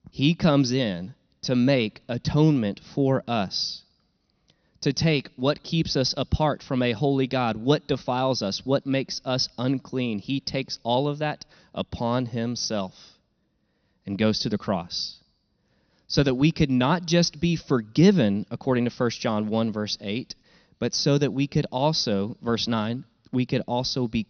He comes in to make atonement for us, to take what keeps us apart from a holy God, what defiles us, what makes us unclean. He takes all of that upon himself. And goes to the cross so that we could not just be forgiven, according to 1 John 1, verse 8, but so that we could also, verse 9, we could also be